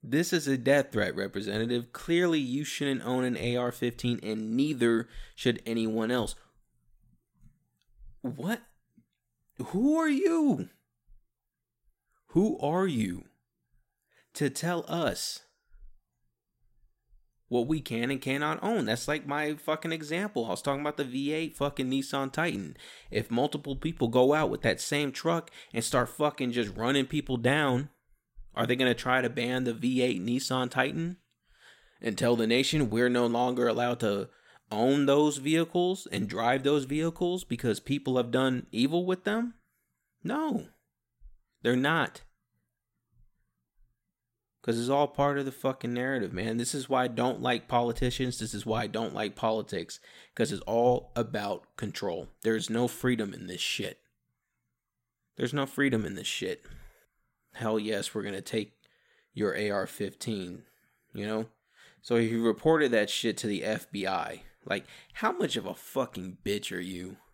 This is a death threat representative clearly you shouldn't own an AR15 and neither should anyone else. What? Who are you? Who are you to tell us what we can and cannot own. That's like my fucking example. I was talking about the V8 fucking Nissan Titan. If multiple people go out with that same truck and start fucking just running people down, are they going to try to ban the V8 Nissan Titan and tell the nation we're no longer allowed to own those vehicles and drive those vehicles because people have done evil with them? No, they're not because it's all part of the fucking narrative, man. This is why I don't like politicians. This is why I don't like politics cuz it's all about control. There's no freedom in this shit. There's no freedom in this shit. Hell yes, we're going to take your AR15, you know? So if you reported that shit to the FBI. Like how much of a fucking bitch are you?